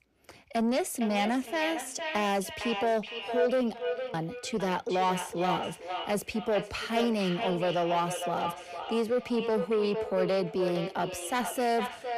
And this manifests as people holding on to that lost love, as people pining over the lost love. These were people who reported being obsessive,